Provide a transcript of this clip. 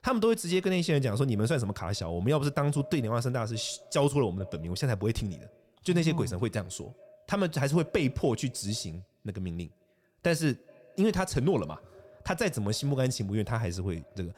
他们都会直接跟那些人讲说：“你们算什么卡小？我们要不是当初对莲花生大师交出了我们的本名，我现在不会听你的。”就那些鬼神会这样说，嗯、他们还是会被迫去执行那个命令，但是因为他承诺了嘛，他再怎么心不甘情不愿，他还是会这个